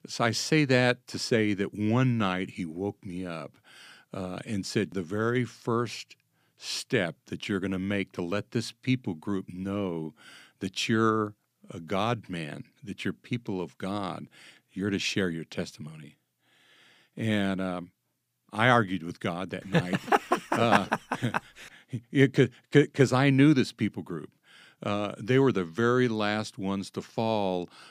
um, so, I say that to say that one night He woke me up uh, and said, The very first. Step that you're going to make to let this people group know that you're a God man, that you're people of God, you're to share your testimony. And um, I argued with God that night because uh, I knew this people group. Uh, they were the very last ones to fall